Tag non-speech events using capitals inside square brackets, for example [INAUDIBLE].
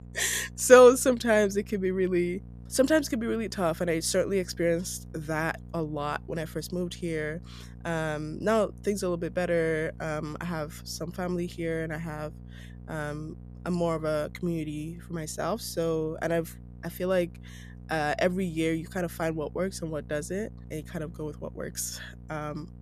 [LAUGHS] so sometimes it can be really. Sometimes it can be really tough, and I certainly experienced that a lot when I first moved here. Um, now things are a little bit better. Um, I have some family here, and I have um, a more of a community for myself. So, and I've I feel like uh, every year you kind of find what works and what doesn't, and you kind of go with what works. Um,